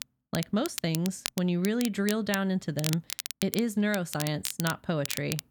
Like most things, when you really drill down into them, it is neuroscience, not poetry.